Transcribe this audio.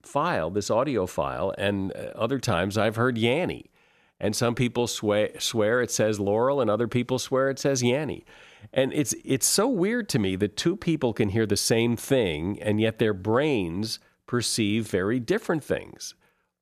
file this audio file and other times i've heard yanny and some people swear, swear it says laurel and other people swear it says yanny and it's, it's so weird to me that two people can hear the same thing and yet their brains perceive very different things